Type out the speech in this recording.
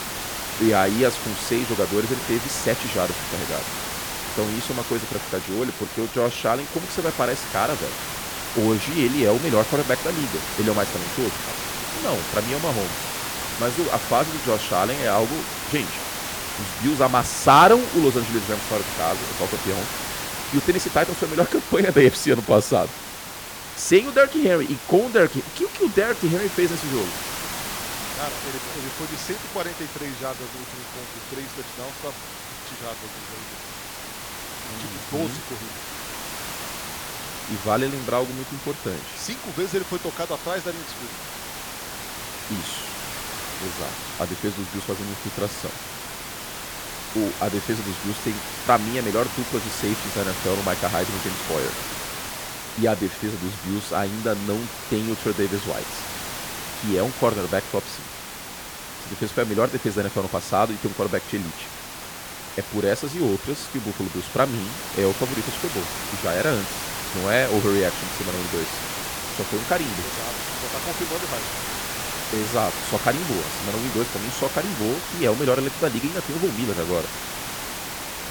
E aí, as com seis jogadores, ele teve sete jardas por carregada. Então isso é uma coisa para ficar de olho, porque o Josh Allen, como que você vai parar esse cara, velho? Hoje ele é o melhor quarterback da liga. Tá ele é o mais talentoso? Tá muito Não, para mim é uma Mahomes. Mas o, a fase do Josh Allen é algo... Gente, os Bills amassaram o Los Angeles Rams fora de casa, o atual campeão. E o Tennessee Titans foi a melhor campanha da UFC ano passado. Sem o Derrick Henry e com o Derrick... O que o, o Derrick Henry fez nesse jogo? Cara, ele, ele foi de 143 jardas no último encontro e três touchdowns para 20 jardas no jogo de ontem. Em uhum. tipo 12 corridas. E vale lembrar algo muito importante. Cinco vezes ele foi tocado atrás da linha de scrimmage. Isso. Exato. A defesa dos Bills fazendo infiltração. O, a defesa dos Bills tem, pra mim, a melhor dupla de safeties da NFL no Micah Hyde e no James Poyer. E a defesa dos Bills ainda não tem o True Davis White, que é um cornerback top 5. Essa defesa foi a melhor defesa da NFL no passado e tem um cornerback de elite. É por essas e outras que o Buffalo Bills, para mim, é o favorito do Super Bowl. E já era antes. Não é overreaction de semana 1 e 2. Só foi um carimbo. Exato. Só tá confirmando o hype. Exato, só Carimbo. Acima não em dois, pra mim, só Carimbo, que é o melhor elenco da liga, e ainda tem o Von Miller agora.